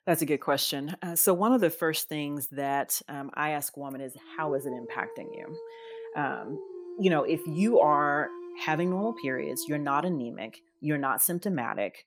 that's a good question. Uh, so one of the first things that um, I ask women is, "How is it impacting you?" Um, you know, if you are having normal periods, you're not anemic, you're not symptomatic.